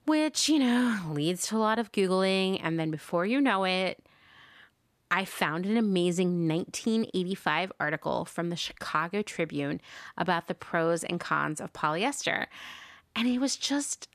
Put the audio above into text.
which, you know, leads to a lot of Googling, and then before you know it, I found an amazing 1985 article from the Chicago Tribune about the pros and cons of polyester, and it was just